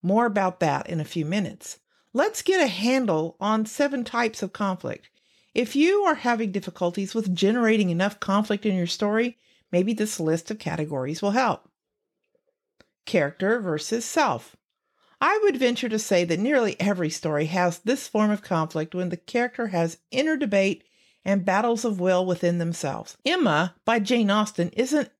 More about that in a few minutes. Let's get a handle on seven types of conflict. If you are having difficulties with generating enough conflict in your story, maybe this list of categories will help. Character versus self. I would venture to say that nearly every story has this form of conflict when the character has inner debate and battles of will within themselves. Emma by Jane Austen is an